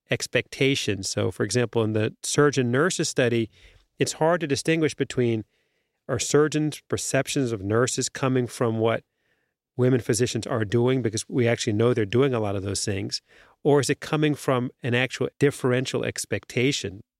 expectations. So, for example, in the surgeon nurses study, it's hard to distinguish between are surgeons' perceptions of nurses coming from what women physicians are doing because we actually know they're doing a lot of those things, or is it coming from an actual differential expectation?